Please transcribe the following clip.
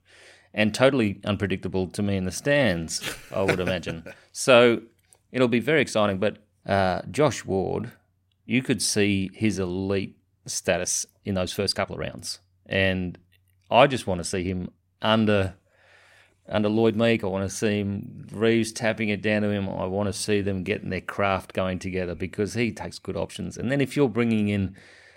And totally unpredictable to me in the stands, I would imagine. so it'll be very exciting. But uh, Josh Ward, you could see his elite status in those first couple of rounds. And I just want to see him under under Lloyd Meek. I want to see him, Reeves tapping it down to him. I want to see them getting their craft going together because he takes good options. And then if you're bringing in